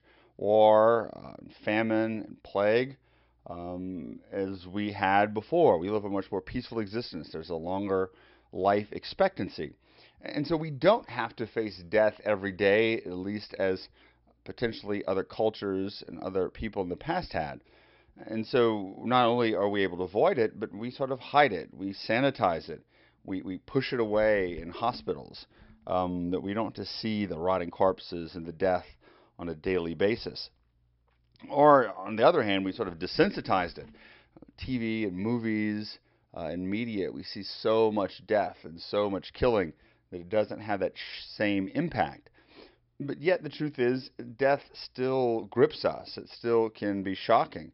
war, uh, famine, and plague um, as we had before. we live a much more peaceful existence. there's a longer life expectancy. and so we don't have to face death every day, at least as potentially other cultures and other people in the past had. and so not only are we able to avoid it, but we sort of hide it. we sanitize it. We, we push it away in hospitals um, that we don't have to see the rotting corpses and the death on a daily basis or on the other hand we sort of desensitized it tv and movies uh, and media we see so much death and so much killing that it doesn't have that same impact but yet the truth is death still grips us it still can be shocking